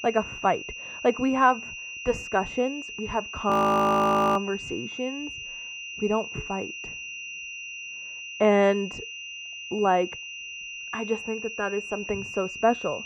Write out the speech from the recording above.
like, a fight. Like, we have discussions, we have conversations, we don't fight. And like, I just think that that is something so special.